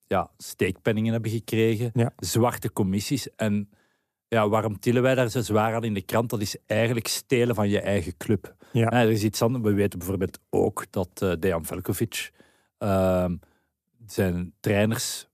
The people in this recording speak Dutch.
ja, steekpenningen hebben gekregen, ja. zwarte commissies. En ja, waarom tillen wij daar zo zwaar aan in de krant? Dat is eigenlijk stelen van je eigen club. Ja. Ja, er is iets anders. We weten bijvoorbeeld ook dat uh, Dejan Velkovic uh, zijn trainers